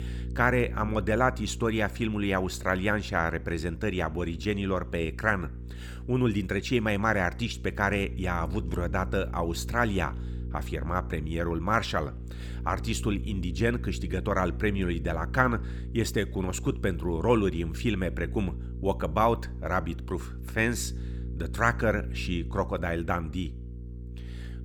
care a modelat istoria filmului australian și a reprezentării aborigenilor pe ecran. Unul dintre cei mai mari artiști pe care i-a avut vreodată Australia, afirma premierul Marshall. Artistul indigen, câștigător al premiului de la Cannes, este cunoscut pentru roluri în filme precum Walk About, Rabbit Proof Fence, The Tracker și Crocodile Dundee.